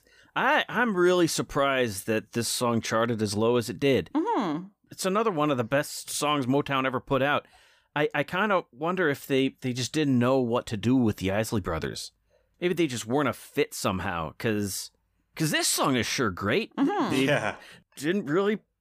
I, I'm really surprised that this song charted as low as it did. Mm-hmm. It's another one of the best songs Motown ever put out. I, I kind of wonder if they, they just didn't know what to do with the Isley Brothers. Maybe they just weren't a fit somehow, because this song is sure great. Mm-hmm. Yeah. Maybe, didn't really